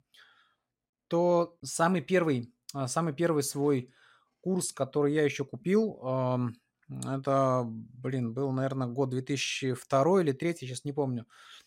то самый первый, самый первый свой курс, который я еще купил, это, блин, был, наверное, год 2002 или 2003, сейчас не помню